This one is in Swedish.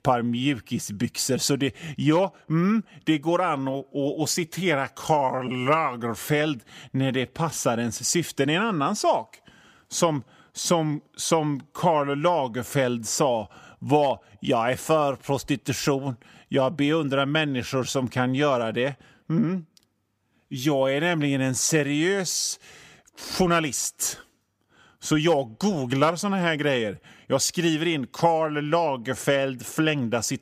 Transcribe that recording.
par mjukisbyxor. Så det, ja, mm, det går an att citera Karl Lagerfeld när det passar ens syften. En annan sak som Karl som, som Lagerfeld sa var jag är för prostitution. Jag beundrar människor som kan göra det. Mm. Jag är nämligen en seriös journalist, så jag googlar sådana här grejer. Jag skriver in Karl Lagerfeld flängda